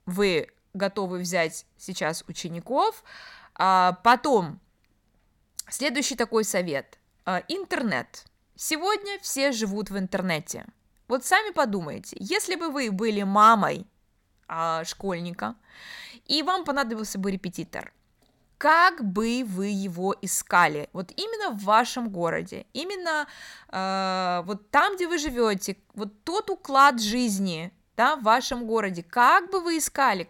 вы готовы взять сейчас учеников. Потом следующий такой совет. Интернет. Сегодня все живут в интернете. Вот сами подумайте, если бы вы были мамой а, школьника и вам понадобился бы репетитор, как бы вы его искали? Вот именно в вашем городе, именно э, вот там, где вы живете, вот тот уклад жизни да, в вашем городе, как бы вы искали,